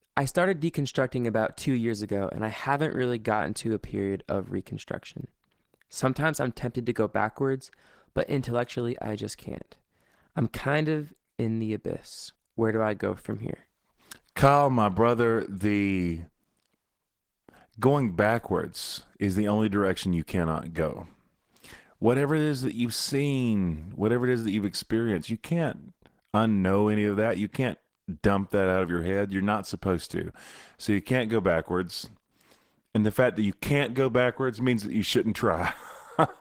i started deconstructing about two years ago and i haven't really gotten to a period of reconstruction Sometimes I'm tempted to go backwards, but intellectually I just can't. I'm kind of in the abyss. Where do I go from here? Kyle, my brother, the going backwards is the only direction you cannot go. Whatever it is that you've seen, whatever it is that you've experienced, you can't unknow any of that. You can't dump that out of your head. You're not supposed to. So you can't go backwards and the fact that you can't go backwards means that you shouldn't try